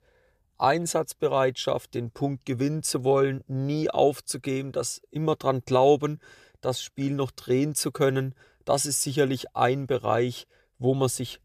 Einsatzbereitschaft, den Punkt gewinnen zu wollen, nie aufzugeben, das immer dran glauben, das Spiel noch drehen zu können, das ist sicherlich ein Bereich, wo man sich